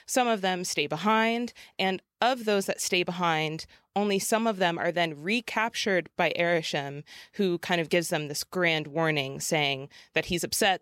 Some of them stay behind. And of those that stay behind, only some of them are then recaptured by Erisham, who kind of gives them this grand warning saying that he's upset